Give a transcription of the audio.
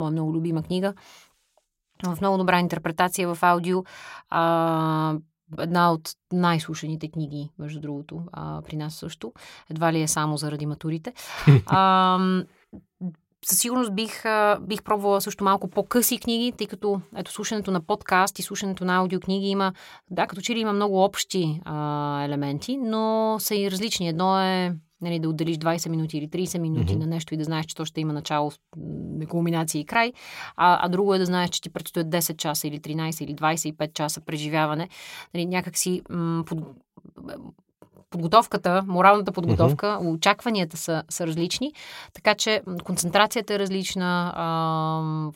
много любима книга. В много добра интерпретация в аудио, а, една от най-слушаните книги, между другото, а, при нас също, едва ли е само заради матурите. А, със сигурност бих, бих пробвала също малко по-къси книги, тъй като ето, слушането на подкаст и слушането на аудиокниги има. Да, като че ли има много общи а, елементи, но са и различни. Едно е нали, да отделиш 20 минути или 30 минути mm-hmm. на нещо и да знаеш, че то ще има начало, с, м- м- м- кулминация и край. А-, а друго е да знаеш, че ти предстоят 10 часа или 13 или 25 часа преживяване. Нали, някакси. М- под- Подготовката, моралната подготовка, mm-hmm. очакванията са, са различни. Така че концентрацията е различна,